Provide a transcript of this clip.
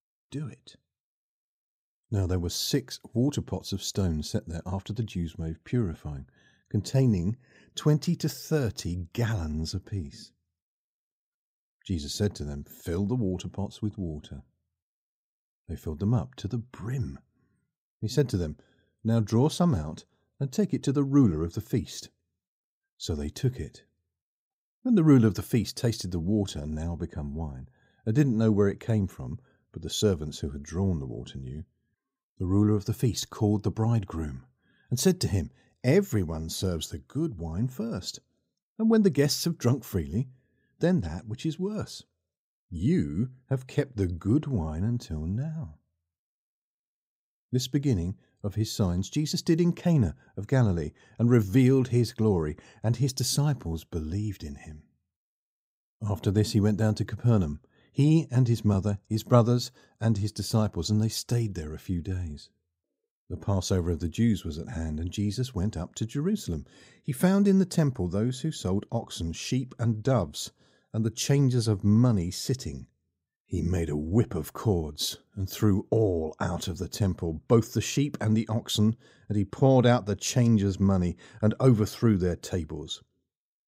do it. Now there were six water pots of stone set there after the Jews made purifying, containing twenty to thirty gallons apiece. Jesus said to them, "Fill the water pots with water." They filled them up to the brim. He said to them, "Now draw some out and take it to the ruler of the feast." So they took it. When the ruler of the feast tasted the water and now become wine, and didn't know where it came from, but the servants who had drawn the water knew. The ruler of the feast called the bridegroom and said to him, Everyone serves the good wine first, and when the guests have drunk freely, then that which is worse. You have kept the good wine until now. This beginning of his signs Jesus did in Cana of Galilee and revealed his glory, and his disciples believed in him. After this, he went down to Capernaum. He and his mother, his brothers, and his disciples, and they stayed there a few days. The Passover of the Jews was at hand, and Jesus went up to Jerusalem. He found in the temple those who sold oxen, sheep, and doves, and the changers of money sitting. He made a whip of cords and threw all out of the temple, both the sheep and the oxen, and he poured out the changers' money and overthrew their tables.